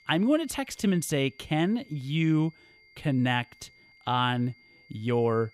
i'm going to text him and say can you connect on your